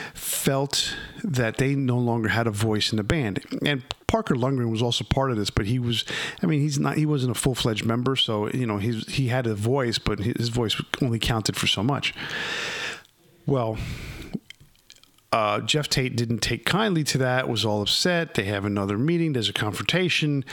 felt that they no longer had a voice in the band. And Parker Lundgren was also part of this, but he was, I mean, he's not, he wasn't a full fledged member, so you know, he's, he had a voice, but his voice only counted for so much. Well. Uh, Jeff Tate didn't take kindly to that, was all upset. They have another meeting. There's a confrontation.